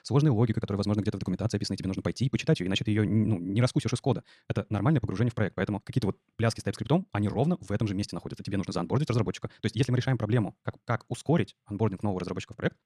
сложной логикой, которая, возможно, где-то в документации описана, и тебе нужно пойти и почитать ее, иначе ты ее ну, не раскусишь из кода. Это нормальное погружение в проект. Поэтому какие-то вот пляски с TypeScript, они ровно в этом же месте находятся. Тебе нужно заанбордить разработчика. То есть если мы решаем проблему, как, как ускорить анбординг нового разработчика в проект,